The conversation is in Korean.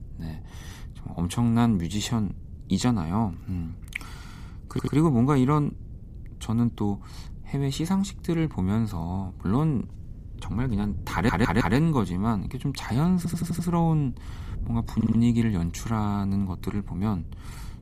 네, 엄청난 뮤지션이잖아요. 음. 그리고 뭔가 이런 저는 또 해외 시상식들을 보면서, 물론 정말 그냥 다른 거지만, 이렇게 좀 자연스러운 뭔가 분위기를 연출하는 것들을 보면